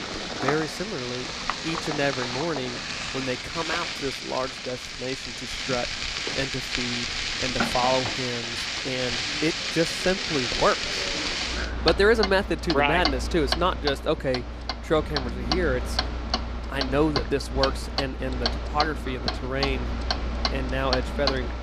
very similarly. Each and every morning, when they come out to this large destination to strut and to feed and to follow hens, and it just simply works. But there is a method to right. the madness, too. It's not just, okay, trail cameras are here. It's, I know that this works, and, and the topography and the terrain, and now edge feathering